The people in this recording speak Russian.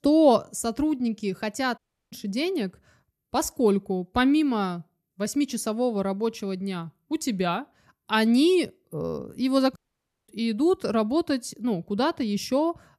сотрудники хотят меньше денег, поскольку помимо восьмичасового рабочего дня у тебя они его заканчивают и идут работать, ну куда-то еще